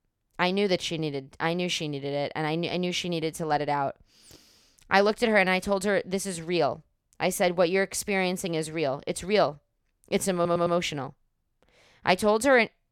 i knew that she needed i knew she needed it and I knew, I knew she needed to let it out i looked at her and i told her this is real i said what you're experiencing is real it's real it's emotional i told her